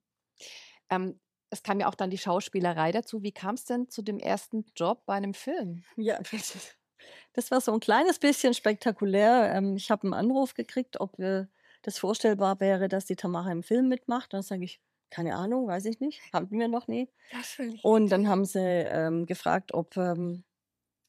Ähm, es kam ja auch dann die Schauspielerei dazu. Wie kam es denn zu dem ersten Job bei einem Film? Ja. Das war so ein kleines bisschen spektakulär. Ich habe einen Anruf gekriegt, ob wir dass vorstellbar wäre, dass die Tamara im Film mitmacht. Und dann sage ich, keine Ahnung, weiß ich nicht, haben wir noch nie. Das und dann haben sie ähm, gefragt, ob, ähm,